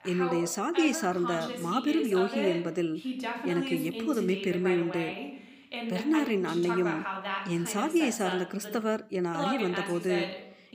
சாதியை சார்ந்த மாபெரும் யோகி என்பதில் எனக்கு எப்போதுமே பெருமை உண்டு பெர்னாரின் அன்னையும் என் சாதியை சார்ந்த கிறிஸ்தவர் என அறிய வந்தபோது